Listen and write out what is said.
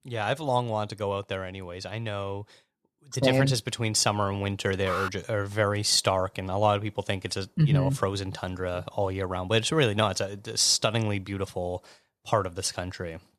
Yeah, I've long wanted to go out there. Anyways, I know the Same. differences between summer and winter there are, are very stark, and a lot of people think it's a mm-hmm. you know a frozen tundra all year round, but it's really not. It's a stunningly beautiful part of this country.